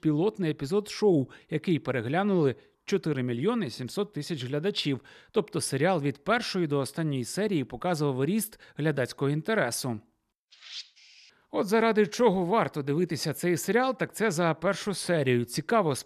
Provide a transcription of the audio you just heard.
епізод шоу, який переглянули 4 мільйони 700 тисяч глядачів. Тобто, серіал від першої до останньої серії показував ріст глядацького інтересу. От, заради чого варто дивитися цей серіал, так це за першу серію. Цікаво